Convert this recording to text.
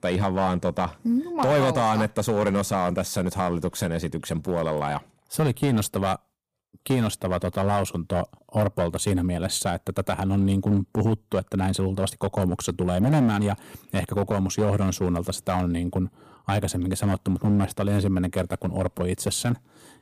ihan vaan tota, toivotaan, että suurin osa on tässä nyt hallituksen esityksen puolella ja se oli kiinnostava, kiinnostava tota lausunto Orpolta siinä mielessä, että tätähän on niin kuin puhuttu, että näin se luultavasti kokoomuksessa tulee menemään ja ehkä kokoomusjohdon suunnalta sitä on niin kuin aikaisemminkin sanottu, mutta mun mielestä oli ensimmäinen kerta, kun Orpo itse sen,